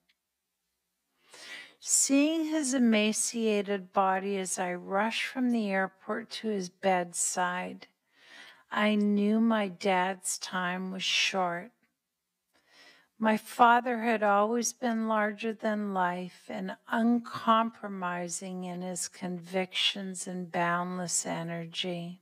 Seeing his emaciated body as I rushed from the airport to his bedside, I knew my dad's time was short. My father had always been larger than life and uncompromising in his convictions and boundless energy,